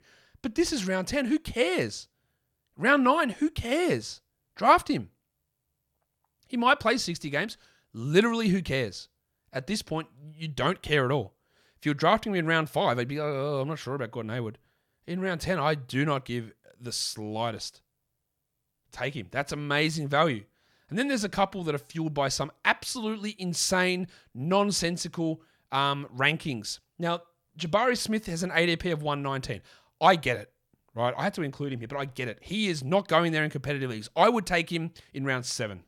but this is round 10 who cares round 9 who cares draft him he might play 60 games literally who cares at this point you don't care at all if you're drafting me in round 5 i'd be like oh, i'm not sure about gordon hayward in round 10 i do not give the slightest take him that's amazing value and then there's a couple that are fueled by some absolutely insane nonsensical um, rankings now Jabari Smith has an ADP of 119. I get it, right? I had to include him here, but I get it. He is not going there in competitive leagues. I would take him in round seven.